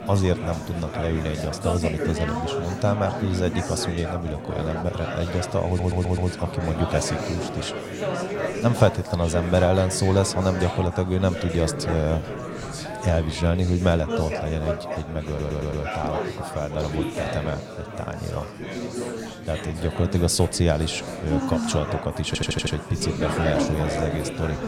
azért nem tudnak leülni egy asztalhoz, amit az előbb is mondtál, mert hogy az egyik azt mondja, hogy én nem ülök olyan ember egy asztalhoz, aki mondjuk eszik húst is. Nem feltétlen az ember ellen szó lesz, hanem gyakorlatilag ő nem tudja azt ö, elviselni, hogy mellett ott legyen egy, egy megölt állatnak a feldarabott teteme egy tányéron. Tehát egy gyakorlatilag a szociális kapcsolatokat is egy picit befolyásolja ez az egész tori.